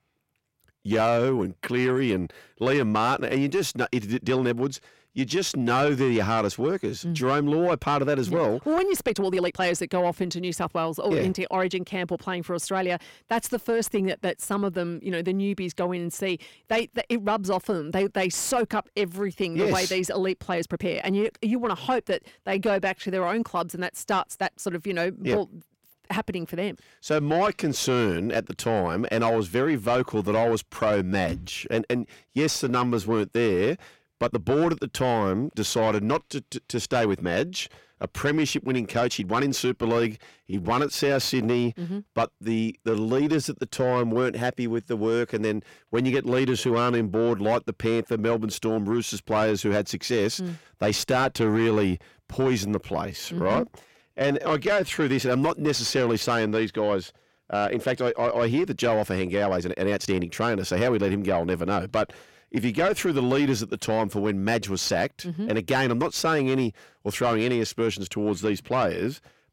Yo, and Cleary, and Liam Martin, and you just, Dylan Edwards. You just know they're your hardest workers. Mm. Jerome Law, part of that as yeah. well. Well, when you speak to all the elite players that go off into New South Wales or yeah. into Origin camp or playing for Australia, that's the first thing that, that some of them, you know, the newbies go in and see. They, they it rubs off on them. They, they soak up everything the yes. way these elite players prepare, and you you want to hope that they go back to their own clubs and that starts that sort of you know yep. happening for them. So my concern at the time, and I was very vocal that I was pro Madge, and and yes, the numbers weren't there. But the board at the time decided not to, to, to stay with Madge, a premiership winning coach. He'd won in Super League, he won at South Sydney, mm-hmm. but the, the leaders at the time weren't happy with the work. And then when you get leaders who aren't in board, like the Panther, Melbourne Storm, Roosters players who had success, mm-hmm. they start to really poison the place, mm-hmm. right? And I go through this, and I'm not necessarily saying these guys. Uh, in fact, I, I, I hear that Joe Offerhangawe is an, an outstanding trainer, so how we let him go, I'll never know. But if you go through the leaders at the time for when Madge was sacked, mm-hmm. and again, I'm not saying any or throwing any aspersions towards these players,